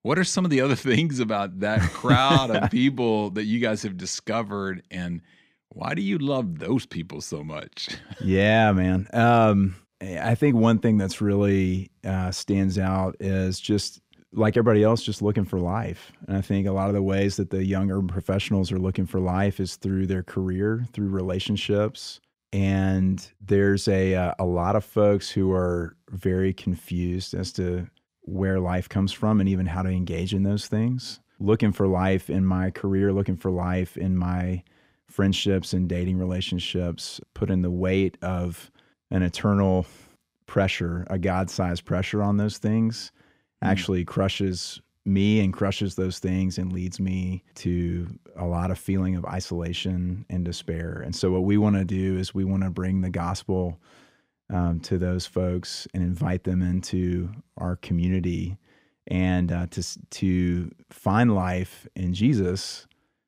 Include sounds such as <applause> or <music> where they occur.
what are some of the other things about that crowd <laughs> of people that you guys have discovered and why do you love those people so much <laughs> yeah man um, i think one thing that's really uh, stands out is just like everybody else, just looking for life. And I think a lot of the ways that the young urban professionals are looking for life is through their career, through relationships. And there's a, a lot of folks who are very confused as to where life comes from and even how to engage in those things. Looking for life in my career, looking for life in my friendships and dating relationships, putting the weight of an eternal pressure, a God sized pressure on those things. Actually crushes me and crushes those things and leads me to a lot of feeling of isolation and despair. And so, what we want to do is we want to bring the gospel um, to those folks and invite them into our community and uh, to to find life in Jesus,